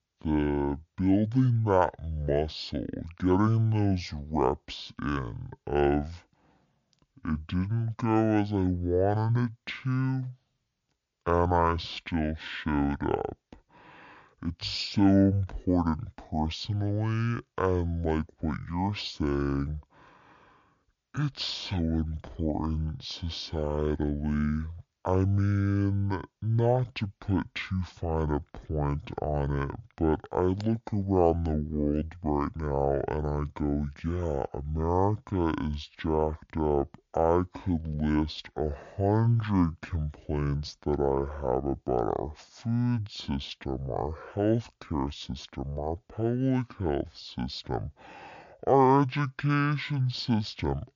the building that muscle, getting those reps in of it didn't go as I wanted it to and I still showed up. It's so important personally and like what you're saying It's so important societally. I mean, not to put too fine a point on it, but I look around the world right now and I go, yeah, America is jacked up. I could list a hundred complaints that I have about our food system, our healthcare system, our public health system, our education system.